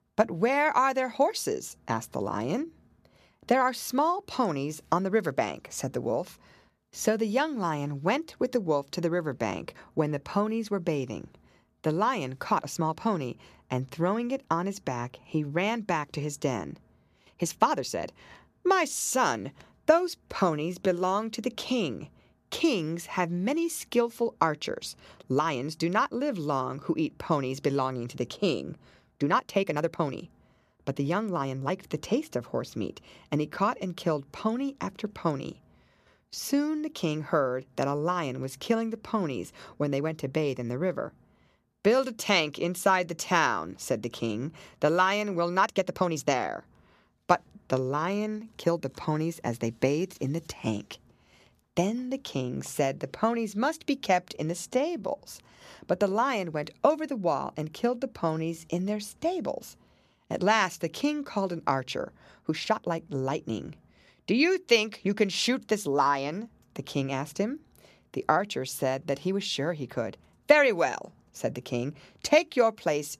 But where are there horses? asked the lion. There are small ponies on the river bank, said the wolf. So the young lion went with the wolf to the river bank, when the ponies were bathing. The lion caught a small pony, and throwing it on his back, he ran back to his den. His father said, "My son, those ponies belong to the king. Kings have many skillful archers. Lions do not live long who eat ponies belonging to the king. Do not take another pony. But the young lion liked the taste of horse meat, and he caught and killed pony after pony. Soon the king heard that a lion was killing the ponies when they went to bathe in the river. Build a tank inside the town, said the king. The lion will not get the ponies there. But the lion killed the ponies as they bathed in the tank. Then the king said the ponies must be kept in the stables. But the lion went over the wall and killed the ponies in their stables. At last the king called an archer, who shot like lightning. Do you think you can shoot this lion? the king asked him. The archer said that he was sure he could. Very well. Said the king, Take your place